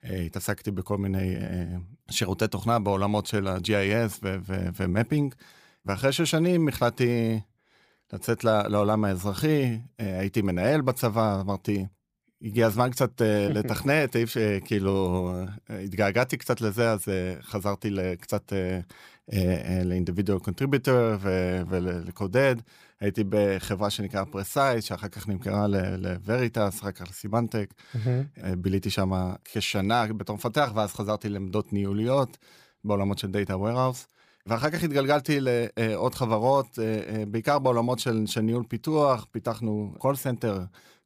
התעסקתי בכל מיני שירותי תוכנה בעולמות של ה-GIS ומפינג, ואחרי שש שנים החלטתי לצאת לעולם האזרחי, הייתי מנהל בצבא, אמרתי... הגיע הזמן קצת לתכנת ש, כאילו התגעגעתי קצת לזה אז חזרתי קצת ל-individual אה, אה, אה, contributor ו- ולקודד הייתי בחברה שנקרא precise שאחר כך נמכרה ל-veritas אחר כך סימנטק ביליתי שם כשנה בתור מפתח ואז חזרתי לעמדות ניהוליות בעולמות של דייטה warehouse. ואחר כך התגלגלתי לעוד חברות בעיקר בעולמות של, של ניהול פיתוח פיתחנו כל סנטר